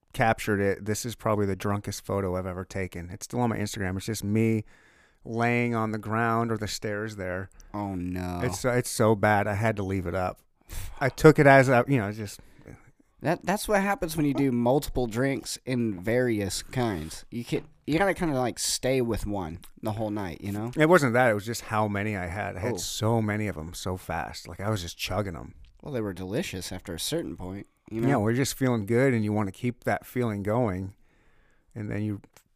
captured it. This is probably the drunkest photo I've ever taken. It's still on my Instagram. It's just me laying on the ground or the stairs there. Oh no! It's it's so bad. I had to leave it up. I took it as a you know just that. That's what happens when you do multiple drinks in various kinds. You can't. You gotta kind of like stay with one the whole night, you know. It wasn't that; it was just how many I had. I oh. had so many of them so fast, like I was just chugging them. Well, they were delicious after a certain point. You know? Yeah, we're just feeling good, and you want to keep that feeling going, and then you,